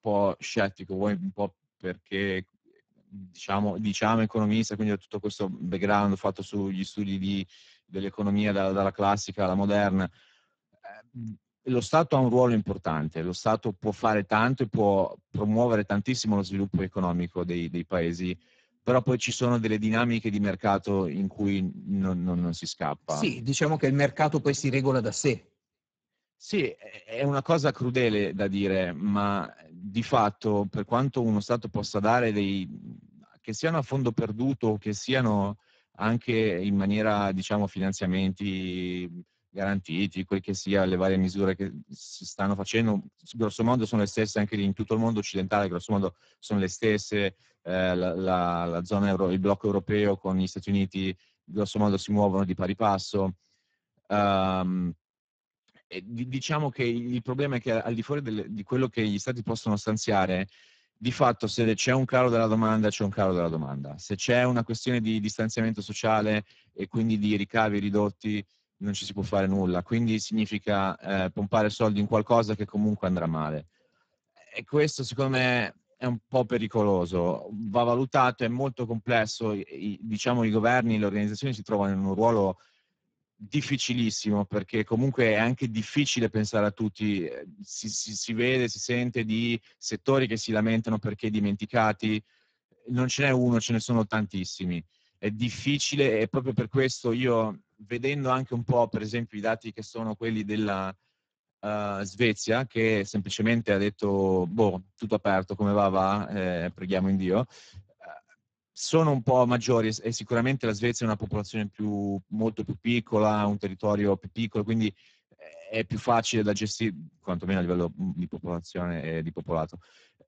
po' scettico un po' perché diciamo, diciamo economista quindi ho tutto questo background fatto sugli studi di, dell'economia da, dalla classica alla moderna uh, lo Stato ha un ruolo importante. Lo Stato può fare tanto e può promuovere tantissimo lo sviluppo economico dei, dei paesi, però poi ci sono delle dinamiche di mercato in cui non, non, non si scappa. Sì, diciamo che il mercato poi si regola da sé. Sì, è una cosa crudele da dire, ma di fatto per quanto uno Stato possa dare dei che siano a fondo perduto o che siano anche in maniera, diciamo, finanziamenti. Garantiti, quel che sia le varie misure che si stanno facendo, grosso modo sono le stesse anche in tutto il mondo occidentale, grosso modo, sono le stesse. Eh, la, la, la zona euro, il blocco europeo con gli Stati Uniti grosso modo si muovono di pari passo. Um, d- diciamo che il problema è che al di fuori delle, di quello che gli stati possono stanziare di fatto, se c'è un calo della domanda, c'è un calo della domanda. Se c'è una questione di distanziamento sociale e quindi di ricavi ridotti non ci si può fare nulla quindi significa eh, pompare soldi in qualcosa che comunque andrà male e questo secondo me è un po pericoloso va valutato è molto complesso I, diciamo i governi e le organizzazioni si trovano in un ruolo difficilissimo perché comunque è anche difficile pensare a tutti si, si, si vede si sente di settori che si lamentano perché dimenticati non ce n'è uno ce ne sono tantissimi è difficile e proprio per questo io, vedendo anche un po', per esempio, i dati che sono quelli della uh, Svezia, che semplicemente ha detto, boh, tutto aperto, come va, va, eh, preghiamo in Dio, uh, sono un po' maggiori e, e sicuramente la Svezia è una popolazione più, molto più piccola, un territorio più piccolo, quindi è più facile da gestire, quantomeno a livello di popolazione e di popolato,